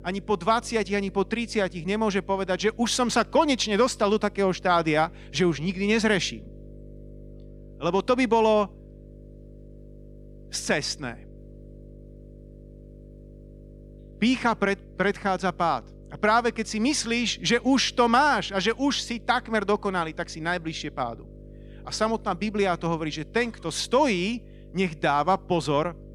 ani po dvaciatich, ani po triciatich nemôže povedať, že už som sa konečne dostal do takého štádia, že už nikdy nezreším. Lebo to by bolo scestné. Pícha pred, predchádza pád. A práve keď si myslíš, že už to máš a že už si takmer dokonali, tak si najbližšie pádu. A samotná Biblia to hovorí, že ten, kto stojí, nech dáva pozor,